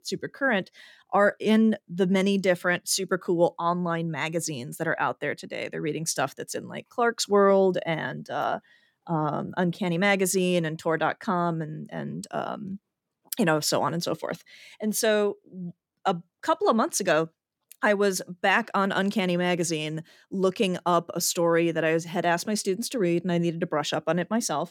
super current are in the many different, super cool online magazines that are out there today. They're reading stuff that's in like Clark's world and, uh, um, Uncanny Magazine and Tor.com and and um, you know so on and so forth and so a couple of months ago I was back on Uncanny Magazine looking up a story that I had asked my students to read and I needed to brush up on it myself